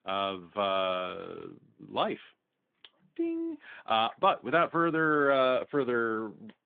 of uh life ding uh but without further uh, further